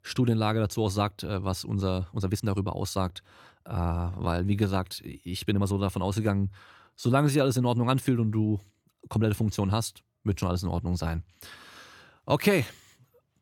Studienlage dazu aussagt, was unser, unser Wissen darüber aussagt. Weil, wie gesagt, ich bin immer so davon ausgegangen, solange sich alles in Ordnung anfühlt und du komplette Funktionen hast, wird schon alles in Ordnung sein. Okay,